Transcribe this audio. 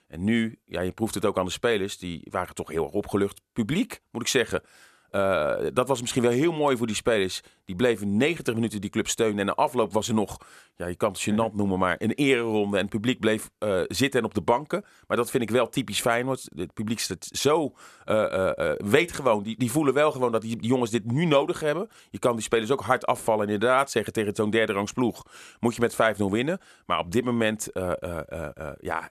en nu, ja, je proeft het ook aan de spelers, die waren toch heel erg opgelucht. Publiek, moet ik zeggen. Uh, dat was misschien wel heel mooi voor die spelers. Die bleven 90 minuten die club steunen. En de afloop was er nog. Ja, je kan het je noemen, maar. Een ereronde. En het publiek bleef uh, zitten en op de banken. Maar dat vind ik wel typisch fijn. Want het publiek zo, uh, uh, weet gewoon. Die, die voelen wel gewoon dat die, die jongens dit nu nodig hebben. Je kan die spelers ook hard afvallen. En inderdaad, zeggen tegen zo'n derde rangs ploeg: moet je met 5-0 winnen. Maar op dit moment. Uh, uh, uh, ja,